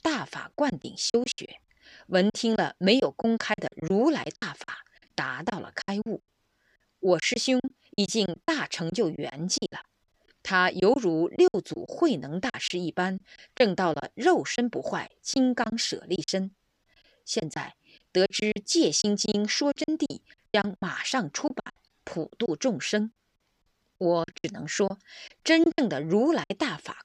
大法灌顶修学，闻听了没有公开的如来大法，达到了开悟。我师兄已经大成就圆寂了，他犹如六祖慧能大师一般，正到了肉身不坏、金刚舍利身。现在得知《戒心经》说真谛，将马上出版，普度众生。我只能说，真正的如来大法